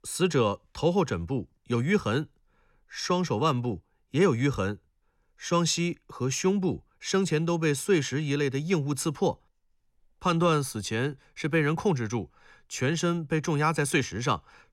死者头后枕部有淤痕，双手腕部也有淤痕，双膝和胸部生前都被碎石一类的硬物刺破，判断死前是被人控制住，全身被重压在碎石上